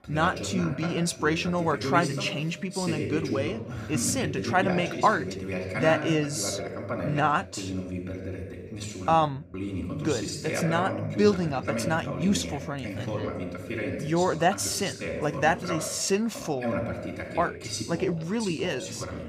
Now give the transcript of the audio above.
not to be inspirational or try to change people in a good way, mm-hmm. is sin. To try to make art that is not um, good, that's not building up, that's not useful for anything. Mm-hmm. Your that's sin. Like that is a sinful. Art, like it really is, mm-hmm.